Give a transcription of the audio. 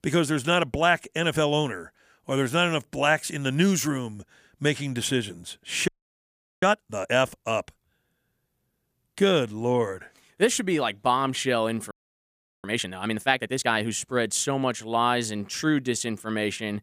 because there's not a black nfl owner or there's not enough blacks in the newsroom making decisions shut the f up good lord this should be like bombshell information though i mean the fact that this guy who spread so much lies and true disinformation